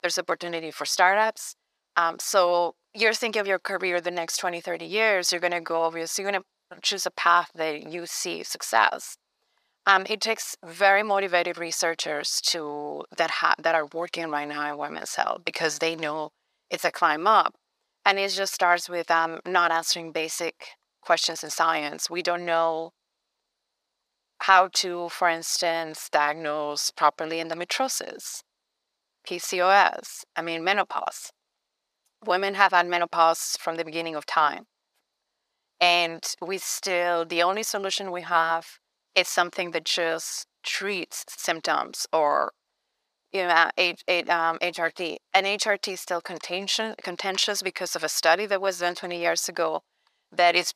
There's opportunity for startups. Um, so you're thinking of your career the next 20, 30 years. You're going to go over so You're going to choose a path that you see success. Um, it takes very motivated researchers to, that, ha- that are working right now in women's health because they know it's a climb up. And it just starts with um, not answering basic questions in science. We don't know how to, for instance, diagnose properly in the endometriosis. PCOS, I mean, menopause. Women have had menopause from the beginning of time. And we still, the only solution we have is something that just treats symptoms or, you know, H- H- um, HRT. And HRT is still contentious because of a study that was done 20 years ago that is